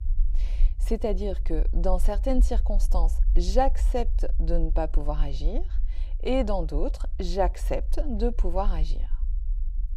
C'est-à-dire que dans certaines circonstances, j'accepte de ne pas pouvoir agir, et dans d'autres, j'accepte de pouvoir agir.